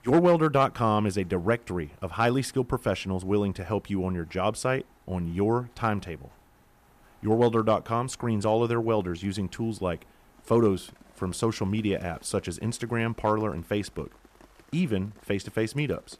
Yourwelder.com is a directory of highly skilled professionals willing to help you on your job site on your timetable. Yourwelder.com screens all of their welders using tools like photos from social media apps such as Instagram, Parlor and Facebook, even face-to-face meetups